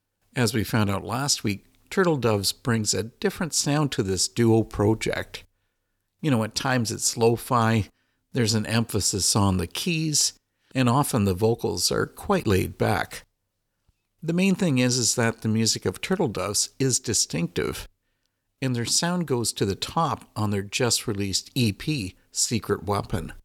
As we found out last week, Turtle Doves brings a different sound to this duo project. You know, at times it's lo fi, there's an emphasis on the keys and often the vocals are quite laid back the main thing is, is that the music of Turtle Doves is distinctive and their sound goes to the top on their just-released ep secret weapon